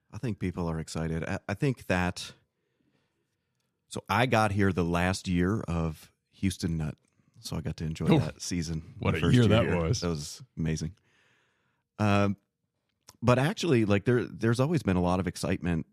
I think people are excited. I, I think that. So I got here the last year of Houston Nut. Uh, so I got to enjoy oh, that season. What a year, year that year. was. That was amazing. Um, but actually like there there's always been a lot of excitement